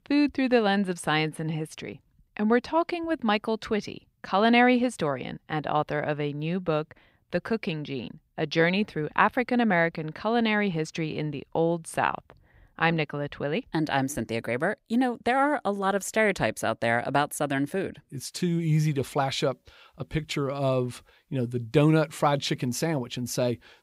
food through the lens of science and history. And we're talking with Michael Twitty, culinary historian and author of a new book, The Cooking Gene A Journey Through African American Culinary History in the Old South. I'm Nicola Twilley, and I'm Cynthia Graber. You know, there are a lot of stereotypes out there about Southern food. It's too easy to flash up a picture of, you know, the donut, fried chicken sandwich, and say,